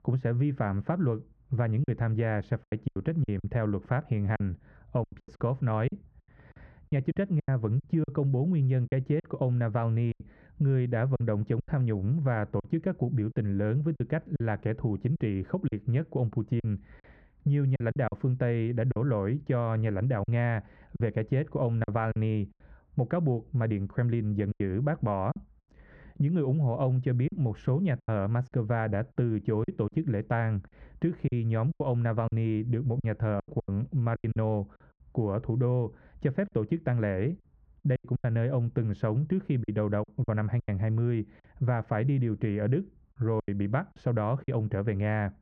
cũng sẽ vi phạm pháp luật và những người tham gia sẽ phải chịu trách nhiệm theo luật pháp hiện hành ông peskov nói nhà chức trách nga vẫn chưa công bố nguyên nhân cái chết của ông navalny người đã vận động chống tham nhũng và tổ chức các cuộc biểu tình lớn với tư cách là kẻ thù chính trị khốc liệt nhất của ông putin nhiều nhà lãnh đạo phương tây đã đổ lỗi cho nhà lãnh đạo nga về cái chết của ông navalny một cáo buộc mà điện kremlin giận dữ bác bỏ những người ủng hộ ông cho biết một số nhà thờ ở Moscow đã từ chối tổ chức lễ tang trước khi nhóm của ông Navalny được một nhà thờ ở quận Marino của thủ đô cho phép tổ chức tang lễ. Đây cũng là nơi ông từng sống trước khi bị đầu độc vào năm 2020 và phải đi điều trị ở Đức, rồi bị bắt sau đó khi ông trở về Nga.